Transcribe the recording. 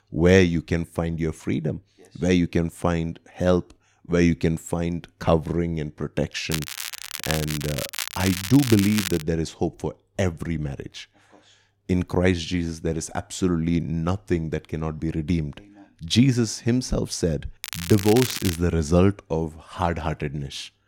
where you can find your freedom, yes. where you can find help, where you can find covering and protection, and uh, I do believe that there is hope for every marriage. In Christ Jesus there is absolutely nothing that cannot be redeemed. Amen. Jesus Himself said divorce is the result of hard heartedness. Yes.